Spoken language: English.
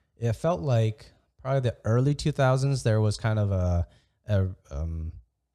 It felt like probably the early two thousands. There was kind of a, a, um,